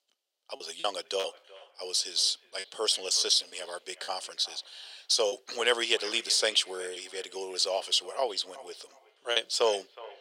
i was a young adult i was his like personal assistant we have our big conferences so whenever he had to leave the sanctuary if he had to go to his office or what, i always went with him right so